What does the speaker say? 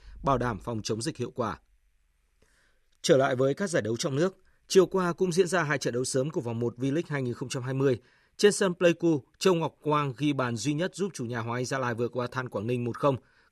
bảo đảm phòng chống dịch hiệu quả. Trở lại với các giải đấu trong nước, Chiều qua cũng diễn ra hai trận đấu sớm của vòng 1 V-League 2020. Trên sân Pleiku, Châu Ngọc Quang ghi bàn duy nhất giúp chủ nhà Anh Gia Lai vượt qua Than Quảng Ninh